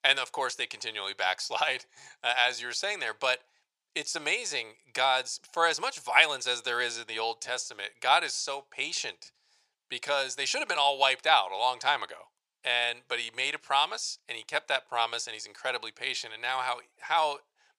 And of course they continually backslide uh, as you' were saying there. But it's amazing God's for as much violence as there is in the Old Testament, God is so patient because they should have been all wiped out a long time ago. and but he made a promise and he kept that promise and he's incredibly patient. and now how how